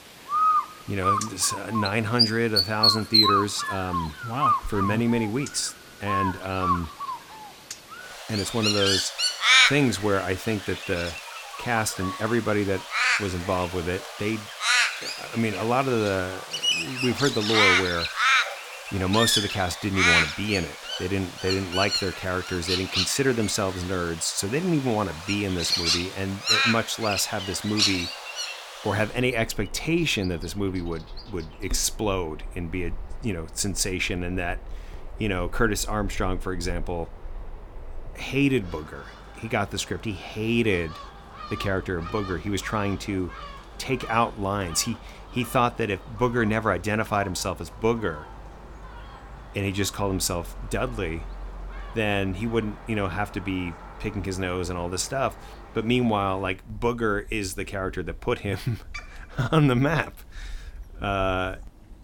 you know just, uh, 900 1000 theaters um wow for many yeah. many weeks and um and it's one of those things where i think that the cast and everybody that was involved with it they I mean a lot of the we've heard the lore where you know most of the cast didn't even want to be in it they didn't they didn't like their characters they didn't consider themselves nerds so they didn't even want to be in this movie and much less have this movie or have any expectation that this movie would would explode and be a you know sensation and that you know Curtis Armstrong for example hated Booger he got the script he hated the character of Booger he was trying to take out lines he he thought that if booger never identified himself as booger and he just called himself dudley then he wouldn't you know have to be picking his nose and all this stuff but meanwhile like booger is the character that put him on the map uh